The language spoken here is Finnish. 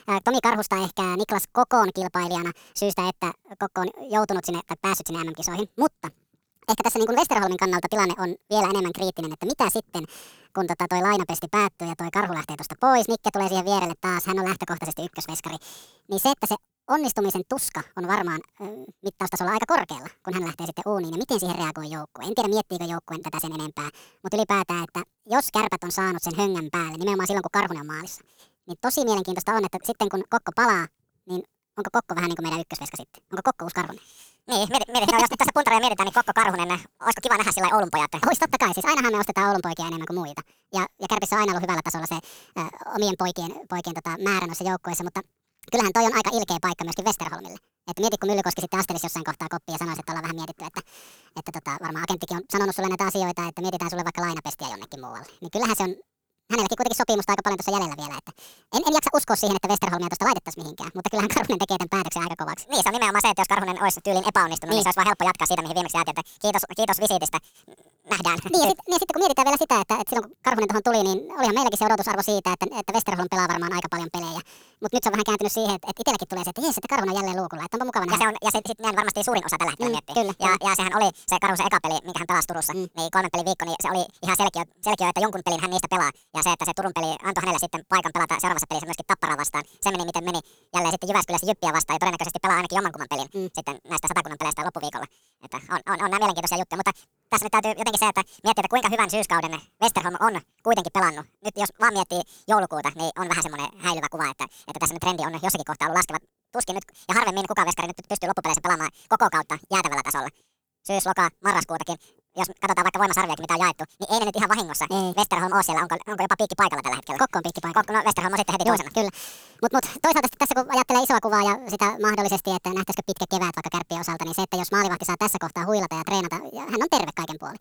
Tomi Karhusta ehkä Niklas Kokoon kilpailijana syystä, että Kokko on joutunut sinne tai päässyt sinne MM-kisoihin, mutta Ehkä tässä niin kuin Westerholmin kannalta tilanne on vielä enemmän kriittinen, että mitä sitten, kun tota toi lainapesti päättyy ja toi karhu lähtee tuosta pois, Nikke tulee siihen vierelle taas, hän on lähtökohtaisesti ykkösveskari, niin se, että se onnistumisen tuska on varmaan mittaustasolla aika korkealla kun hän lähtee sitten uuniin ja miten siihen reagoi joukkue. En tiedä miettiikö joukkue tätä sen enempää, mutta ylipäätään, että jos kärpät on saanut sen höngän päälle, nimenomaan silloin kun karhune on maalissa, niin tosi mielenkiintoista on, että sitten kun kokko palaa, niin onko kokko vähän niin kuin meidän ykkösveska sitten? Onko kokko uusi karhune? Niin, mieti, mieti. No, jos nyt tässä puntaroja mietitään, niin Kokko Karhunen olisiko kiva nähdä sillä lailla Oulun poja, Että... Ois totta kai, siis ainahan me ostetaan Oulun poikia enemmän kuin muita. Ja, ja, Kärpissä on aina ollut hyvällä tasolla se ö, omien poikien, poikien tota, määrä noissa joukkueissa, mutta kyllähän toi on aika ilkeä paikka myöskin Westerholmille. Että mieti, kun Myllykoski sitten astelisi jossain kohtaa koppi ja sanoisi, että ollaan vähän mietitty, että että tota, varmaan agenttikin on sanonut sulle näitä asioita, että mietitään sulle vaikka lainapestiä jonnekin muualle. Niin kyllähän se on hänelläkin kuitenkin sopimusta aika paljon tuossa jäljellä vielä, että en, en jaksa uskoa siihen, että Westerholmia tuosta laitettaisiin mihinkään, mutta kyllähän Karhunen tekee tämän päätöksen aika kovaksi. Niin, se on nimenomaan se, että jos Karhunen olisi tyyliin epäonnistunut, niin, niin se olisi vaan helppo jatkaa siitä, mihin viimeksi jäätiin, että kiitos, kiitos visiitistä. Nähdään. Niin ja sitten niin sit, kun mietitään vielä sitä, että, että silloin kun Karhunen tuohon tuli, niin olihan meilläkin se odotusarvo siitä, että, että Westerholm pelaa varmaan aika paljon pelejä. Mutta nyt se on vähän kääntynyt siihen, että itselläkin tulee se, että jees, että Karhunen on jälleen luukulla, että onpa mukava nähdä. Ja se on, ja se sit ne on varmasti suurin osa tällä hetkellä mm, miettii. Kyllä ja, kyllä. ja sehän oli, se Karhunen se eka peli, minkä hän pelasi Turussa, mm. niin kolmen pelin viikko, niin se oli ihan selkiö, selkiö, että jonkun pelin hän niistä pelaa. Ja se, että se Turun peli antoi hänelle sitten paikan pelata seuraavassa pelissä myöskin Tapparaa vastaan. Se meni, miten meni jälleen sitten Jyväskylässä Jyppiä vastaan ja todennäköisesti pelaa ainakin kumman pelin mm. sitten näistä satakunnan peleistä loppuviikolla. Että on, on, on nämä mielenkiintoisia juttuja, mutta tässä nyt täytyy jotenkin se, että miettiä, että kuinka hyvän syyskauden Westerholm on kuitenkin pelannut nyt jos vaan miettii joulukuuta, niin on vähän semmoinen häilyvä kuva, että, että tässä nyt trendi on jossakin kohtaa ollut laskeva tuskin nyt. Ja harvemmin kukaan veskari nyt pystyy loppupeleissä pelaamaan koko kautta jäätävällä tasolla syyslokaa, marraskuutakin. Jos katsotaan vaikka voimasarviakin, mitä on jaettu, niin ei ne nyt ihan vahingossa. Ei. Westerholm on siellä, onko, onko jopa piikki paikalla tällä hetkellä? Kokko on piikki paikalla. No Westerholm on sitten heti toisena. Kyllä. Mutta mut, toisaalta tässä kun ajattelee isoa kuvaa ja sitä mahdollisesti, että nähtäisikö pitkä kevät vaikka kärppien osalta, niin se, että jos maalivahti saa tässä kohtaa huilata ja treenata, hän on terve kaiken puoli.